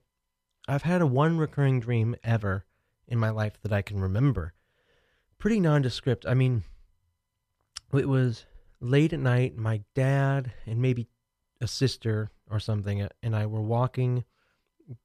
I've had a one recurring dream ever in my life that I can remember. Pretty nondescript. I mean, it was late at night. My dad and maybe a sister or something and I were walking.